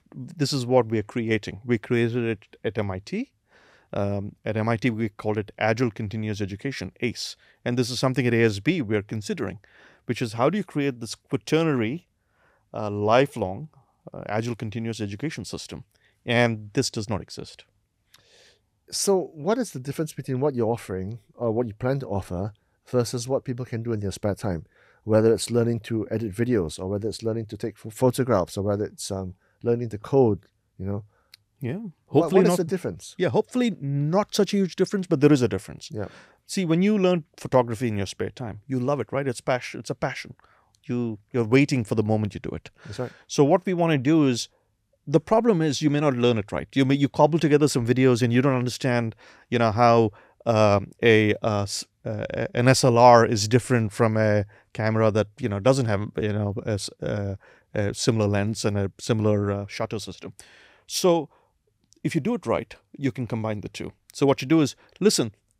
this is what we are creating. We created it at MIT. Um, at MIT, we called it Agile Continuous Education, ACE. And this is something at ASB we are considering, which is how do you create this quaternary, uh, lifelong, uh, Agile Continuous Education system? And this does not exist. So, what is the difference between what you're offering or what you plan to offer versus what people can do in their spare time? whether it's learning to edit videos or whether it's learning to take photographs or whether it's um learning to code, you know? Yeah. Hopefully what what not, is the difference? Yeah, hopefully not such a huge difference, but there is a difference. Yeah. See, when you learn photography in your spare time, you love it, right? It's passion, It's a passion. You, you're you waiting for the moment you do it. That's right. So what we want to do is, the problem is you may not learn it right. You may, you cobble together some videos and you don't understand, you know, how uh, a... a uh, an SLR is different from a camera that you know doesn't have you know a, a similar lens and a similar uh, shutter system. So if you do it right, you can combine the two. So what you do is listen.